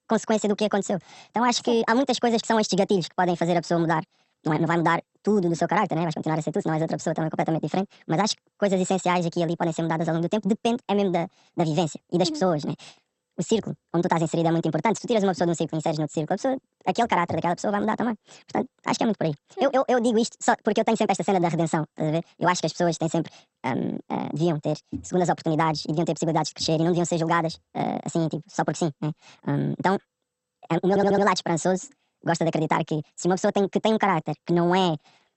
consequência do que aconteceu então acho Sim. que há muitas coisas que são estes gatilhos que podem fazer a pessoa mudar não, é, não vai mudar tudo do seu caráter, né? vais continuar a ser tudo, não és outra pessoa também completamente diferente, mas acho que coisas essenciais aqui e ali podem ser mudadas ao longo do tempo, depende é mesmo da, da vivência e das uhum. pessoas né? o círculo onde tu estás inserido é muito importante. Se tu tiras uma pessoa de um círculo, e inseres noutro círculo, a pessoa aquele caráter daquela pessoa vai mudar também. Portanto, acho que é muito por aí. Hum. Eu, eu, eu digo isto só porque eu tenho sempre esta cena da redenção estás a ver. Eu acho que as pessoas têm sempre um, uh, deviam ter segundas oportunidades e deviam ter possibilidades de crescer e não deviam ser julgadas uh, assim tipo só porque sim. Né? Um, então, um, o meu lado esperançoso. Gosta de acreditar que se uma pessoa tem, que tem um caráter que não é